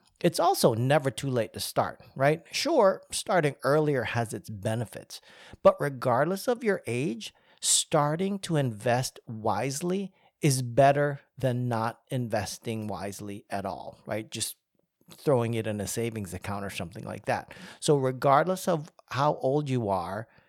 it's also never too late to start, right? Sure, starting earlier has its benefits, but regardless of your age, starting to invest wisely is better than not investing wisely at all, right? Just throwing it in a savings account or something like that. So, regardless of how old you are,